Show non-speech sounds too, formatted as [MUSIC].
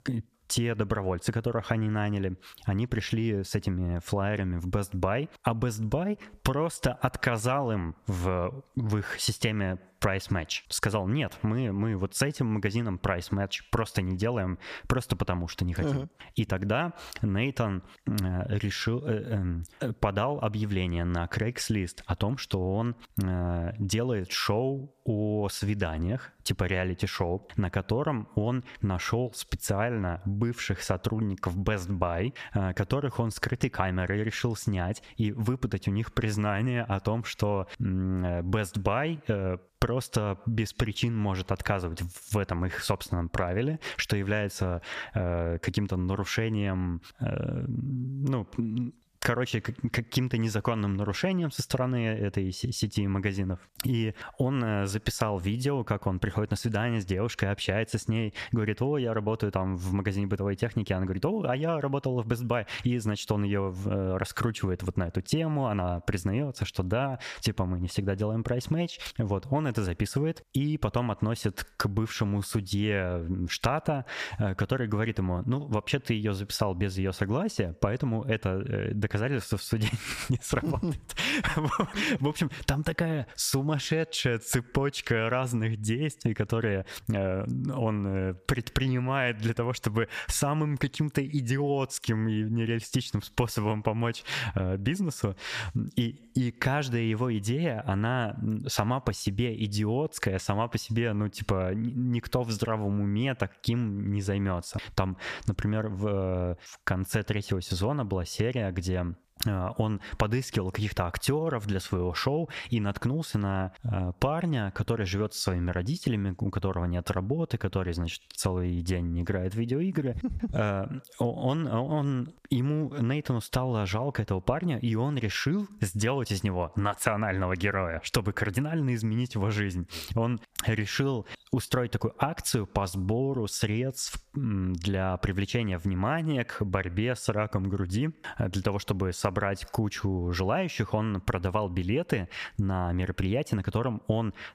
э, те добровольцы, которых они наняли, они пришли с этими флайерами в Best Buy, а Best Buy просто отказал им в, в их системе Price Match. Сказал, нет, мы, мы вот с этим магазином Price Match просто не делаем, просто потому, что не хотим. И тогда Нейтан Решил, э, э, подал объявление на Craigslist о том что он э, делает шоу о свиданиях типа реалити шоу, на котором он нашел специально бывших сотрудников Best Buy, которых он скрытой камерой решил снять и выпытать у них признание о том, что Best Buy просто без причин может отказывать в этом их собственном правиле, что является каким-то нарушением... ну короче, каким-то незаконным нарушением со стороны этой сети магазинов. И он записал видео, как он приходит на свидание с девушкой, общается с ней, говорит, о, я работаю там в магазине бытовой техники. Она говорит, о, а я работал в Best Buy. И, значит, он ее раскручивает вот на эту тему, она признается, что да, типа мы не всегда делаем прайс match Вот, он это записывает и потом относит к бывшему судье штата, который говорит ему, ну, вообще ты ее записал без ее согласия, поэтому это доказательство казали, что в суде не сработает. [СМЕХ] [СМЕХ] в общем, там такая сумасшедшая цепочка разных действий, которые он предпринимает для того, чтобы самым каким-то идиотским и нереалистичным способом помочь бизнесу. И и каждая его идея, она сама по себе идиотская, сама по себе, ну, типа, никто в здравом уме таким не займется. Там, например, в, в конце третьего сезона была серия, где... Uh, он подыскивал каких-то актеров для своего шоу и наткнулся на uh, парня, который живет со своими родителями, у которого нет работы, который, значит, целый день не играет в видеоигры. Uh, он, он, ему, Нейтану стало жалко этого парня, и он решил сделать из него национального героя, чтобы кардинально изменить его жизнь. Он решил устроить такую акцию по сбору средств для привлечения внимания к борьбе с раком груди, для того, чтобы собрать кучу желающих, он продавал билеты на мероприятие, на котором он